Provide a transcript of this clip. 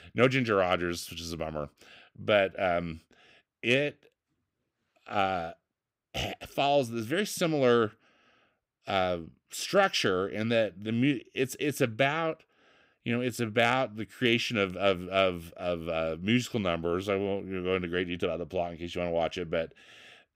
no Ginger Rogers, which is a bummer. But um, it uh, ha- follows this very similar uh, structure in that the mu- it's it's about you know it's about the creation of of of, of uh, musical numbers. I won't go into great detail about the plot in case you want to watch it, but